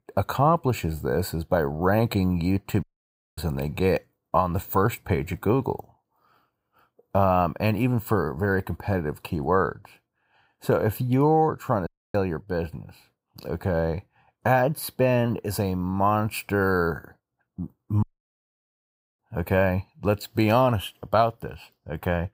accomplishes this is by ranking youtube videos and they get on the first page of google um and even for very competitive keywords so if you're trying to scale your business okay ad spend is a monster Okay, let's be honest about this, okay?